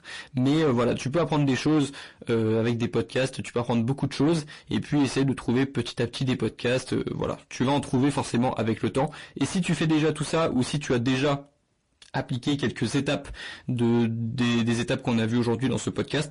mais voilà, tu peux apprendre des choses euh, avec des podcasts, tu peux apprendre beaucoup de choses, et puis essayer de trouver petit à petit des podcasts. Euh, voilà, tu vas en trouver forcément avec le temps. Et si tu fais déjà tout ça ou si tu as déjà appliquer quelques étapes de des, des étapes qu'on a vu aujourd'hui dans ce podcast